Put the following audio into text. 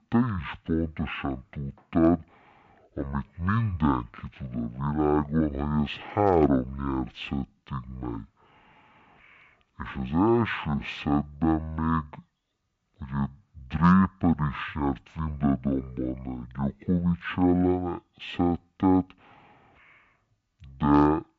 te is pontosan tudtad, amit mindenki tud a világon, hogy ez három nyert szettig megy. És az első szedben még, ugye Draper is nyert Wimbledonban Gyokovics ellen szettet, de